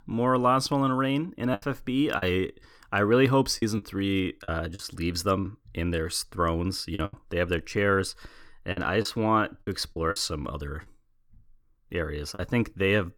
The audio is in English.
more Laswell and Reign in FFB. I. I really hope season three uh, just leaves them in their thrones. You know, they have their chairs, and I just want to explore some other areas. I think they have